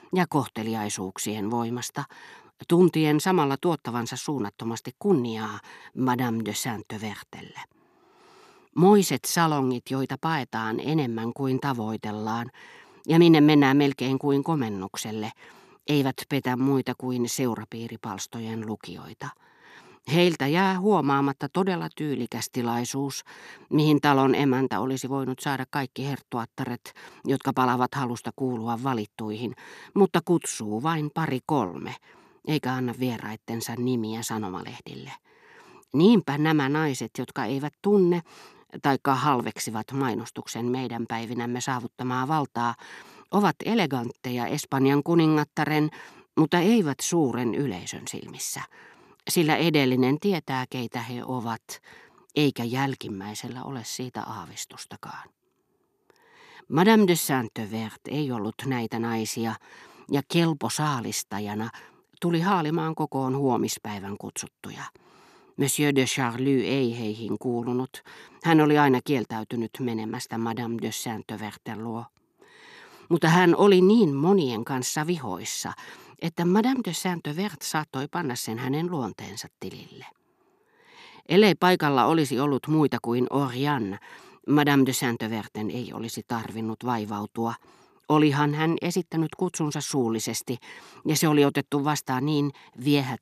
ja kohteliaisuuksien voimasta, tuntien samalla tuottavansa suunnattomasti kunniaa Madame de saint -Vertelle. Moiset salongit, joita paetaan enemmän kuin tavoitellaan, ja minne mennään melkein kuin komennukselle, eivät petä muita kuin seurapiiripalstojen lukioita. Heiltä jää huomaamatta todella tyylikäs tilaisuus, mihin talon emäntä olisi voinut saada kaikki herttuattaret, jotka palavat halusta kuulua valittuihin, mutta kutsuu vain pari kolme, eikä anna vieraittensa nimiä sanomalehdille. Niinpä nämä naiset, jotka eivät tunne, taikka halveksivat mainostuksen meidän päivinämme saavuttamaa valtaa, ovat elegantteja Espanjan kuningattaren, mutta eivät suuren yleisön silmissä sillä edellinen tietää, keitä he ovat, eikä jälkimmäisellä ole siitä aavistustakaan. Madame de saint ei ollut näitä naisia, ja kelpo saalistajana tuli haalimaan kokoon huomispäivän kutsuttuja. Monsieur de Charlie ei heihin kuulunut, hän oli aina kieltäytynyt menemästä Madame de saint luo. Mutta hän oli niin monien kanssa vihoissa, että Madame de saint saattoi panna sen hänen luonteensa tilille. Ellei paikalla olisi ollut muita kuin Orjan, Madame de saint ei olisi tarvinnut vaivautua. Olihan hän esittänyt kutsunsa suullisesti, ja se oli otettu vastaan niin